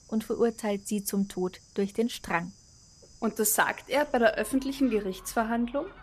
und verurteilt sie zum Tod durch den Strang. Und das sagt er bei der öffentlichen Gerichtsverhandlung?